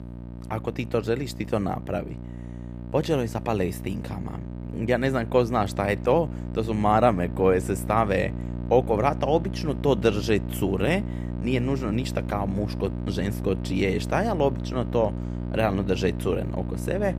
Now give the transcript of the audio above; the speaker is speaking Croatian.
ako ti to želiš, ti to napravi. Počelo je sa palestinkama. Ja ne znam ko zna šta je to, to su marame koje se stave oko vrata, obično to drže cure, nije nužno ništa kao muško, žensko, čije je šta je, ali obično to realno drže cure oko sebe.